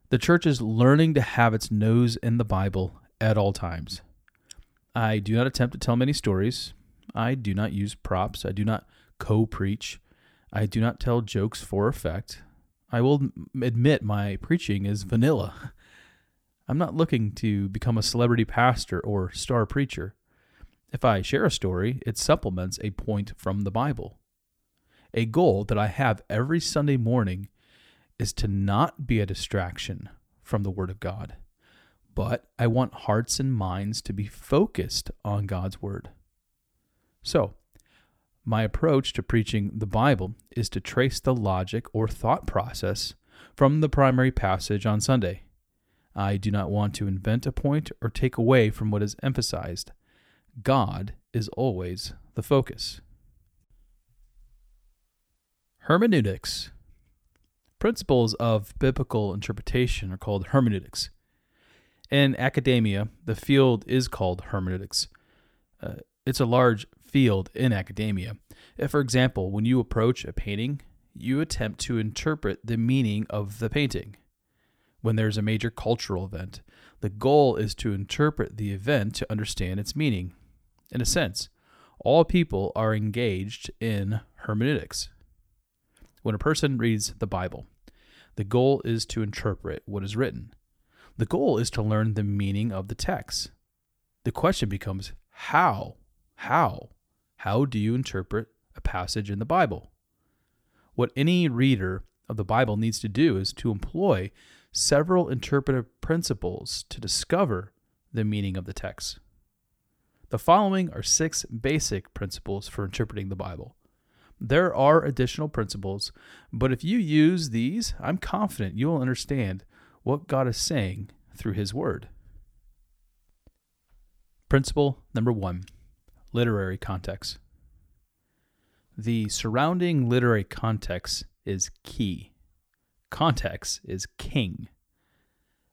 the church is learning to have its nose in the Bible at all times. I do not attempt to tell many stories. I do not use props. I do not co-preach. I do not tell jokes for effect. I will admit my preaching is vanilla. I'm not looking to become a celebrity pastor or star preacher. If I share a story, it supplements a point from the Bible. A goal that I have every Sunday morning is to not be a distraction from the Word of God, but I want hearts and minds to be focused on God's Word. So, my approach to preaching the Bible is to trace the logic or thought process from the primary passage on Sunday. I do not want to invent a point or take away from what is emphasized. God is always the focus. Hermeneutics Principles of biblical interpretation are called hermeneutics. In academia, the field is called hermeneutics. Uh, it's a large field in academia. If, for example, when you approach a painting, you attempt to interpret the meaning of the painting. When there's a major cultural event, the goal is to interpret the event to understand its meaning. In a sense, all people are engaged in hermeneutics. When a person reads the Bible, the goal is to interpret what is written, the goal is to learn the meaning of the text. The question becomes, how? How? How do you interpret a passage in the Bible? What any reader of the Bible needs to do is to employ several interpretive principles to discover the meaning of the text. The following are six basic principles for interpreting the Bible. There are additional principles, but if you use these, I'm confident you will understand what God is saying through His Word. Principle number one. Literary context. The surrounding literary context is key. Context is king.